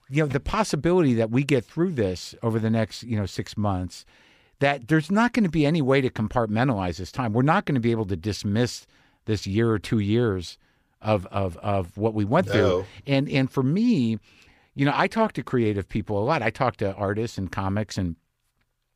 you know the possibility that we get through this over the next you know 6 months that there's not going to be any way to compartmentalize this time we're not going to be able to dismiss this year or two years of of of what we went no. through and and for me you know I talk to creative people a lot I talk to artists and comics and